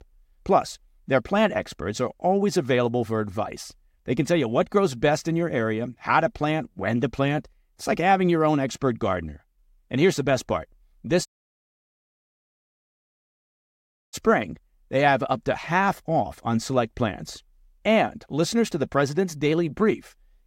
Plus, their plant experts are always available for advice. They can tell you what grows best in your area, how to plant, when to plant. It's like having your own expert gardener. And here's the best part this spring, they have up to half off on select plants. And listeners to the President's Daily Brief